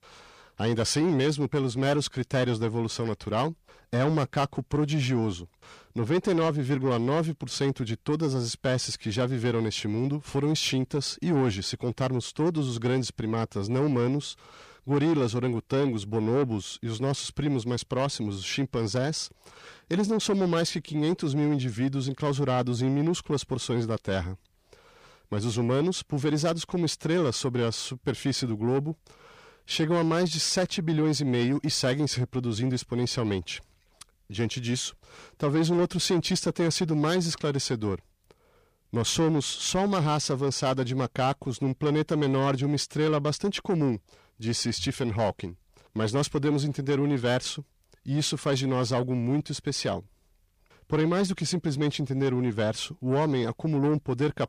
Ainda assim, mesmo pelos meros critérios da evolução natural, é um macaco prodigioso. 99,9% de todas as espécies que já viveram neste mundo foram extintas e hoje, se contarmos todos os grandes primatas não humanos. Gorilas, orangotangos, bonobos e os nossos primos mais próximos, os chimpanzés, eles não somam mais que 500 mil indivíduos enclausurados em minúsculas porções da Terra. Mas os humanos, pulverizados como estrelas sobre a superfície do globo, chegam a mais de 7 bilhões e meio e seguem-se reproduzindo exponencialmente. Diante disso, talvez um outro cientista tenha sido mais esclarecedor. Nós somos só uma raça avançada de macacos num planeta menor de uma estrela bastante comum. Disse Stephen Hawking, mas nós podemos entender o universo e isso faz de nós algo muito especial. Porém, mais do que simplesmente entender o universo, o homem acumulou um poder